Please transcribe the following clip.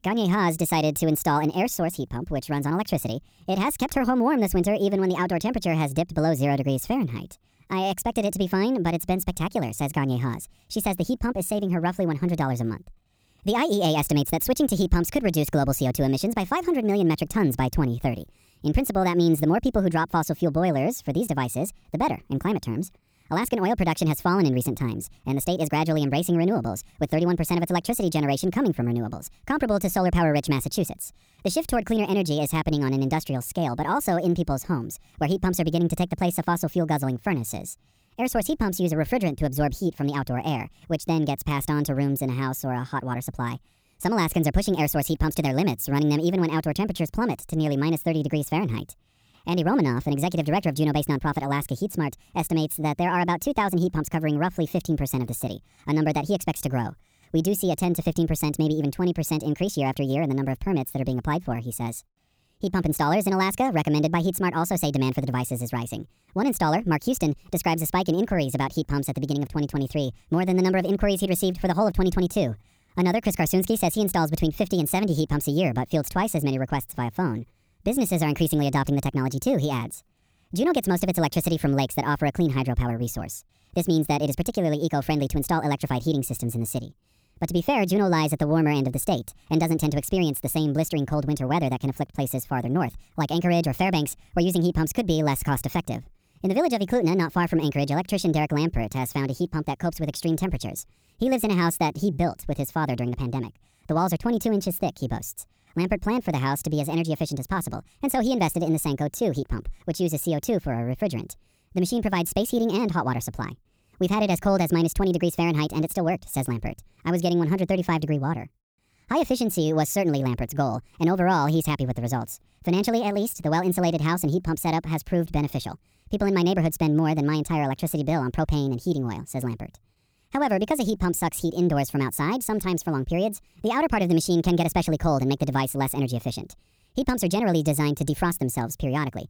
Gagne Haas decided to install an air source heat pump, which runs on electricity. It has kept her home warm this winter, even when the outdoor temperature has dipped below zero degrees Fahrenheit. I expected it to be fine, but it's been spectacular, says Gagne Haas. She says the heat pump is saving her roughly $100 a month. The IEA estimates that switching to heat pumps could reduce global CO2 emissions by 500 million metric tons by 2030. In principle, that means the more people who drop fossil fuel boilers for these devices, the better in climate terms. Alaskan oil production has fallen in recent times, and the state is gradually embracing renewables, with 31% of its electricity generation coming from renewables, comparable to solar power rich Massachusetts. The shift toward cleaner energy is happening on an industrial scale, but also in people's homes, where heat pumps are beginning to take the place of fossil fuel guzzling furnaces. Air source heat pumps use a refrigerant to absorb heat from the outdoor air, which then gets passed on to rooms in a house or a hot water supply. Some Alaskans are pushing air source heat pumps to their limits, running them even when outdoor temperatures plummet to nearly -30 degrees Fahrenheit. Andy Romanoff, an executive director of Juneau-based nonprofit Alaska Heat Smart, estimates that there are about 2000 heat pumps covering roughly 15% of the city, a number that he expects to grow. We do see a 10 to 15 percent, maybe even 20 percent increase year after year in the number of permits that are being applied for, he says. Heat pump installers in Alaska, recommended by HeatSmart, also say demand for the devices is rising. One installer, Mark Houston, describes a spike in inquiries about heat pumps at the beginning of 2023, more than the number of inquiries he'd received for the whole of 2022. Another, Chris Karsunsky, says he installs between 50 and 70 heat pumps a year, but fields twice as many requests via phone. Businesses are increasingly adopting the technology too, he adds. Juno gets most of its electricity from lakes that offer a clean hydropower resource. This means that it is particularly eco friendly to install electrified heating systems in the city but to be fair juneau lies at the warmer end of the state and doesn't tend to experience the same blistering cold winter weather that can afflict places farther north like anchorage or fairbanks where using heat pumps could be less cost effective. in the village of eklutna not far from anchorage electrician derek lampert has found a heat pump that copes with extreme temperatures he lives in a house that he built with his father during the pandemic the walls are twenty two inches thick he boasts lampert planned for the house to be as energy efficient as possible and so he invested in the sanco 2 heat pump which uses co2 for a refrigerant the machine provides space heating and hot water supply we've had it as cold as minus 20 degrees fahrenheit and it still worked says lampert i was getting 135 degree water high efficiency was certainly lampert's goal and overall he's happy with the results "Financially, at least, the well insulated house and heat pump setup has proved beneficial. ("People in my neighborhood spend more than my entire electricity bill on propane and heating oil," says Lampert." However, because a heat pump sucks heat indoors from outside, sometimes for long periods, the outer part of the machine can get especially cold and make the device less energy efficient. Heat pumps are generally designed to defrost themselves periodically,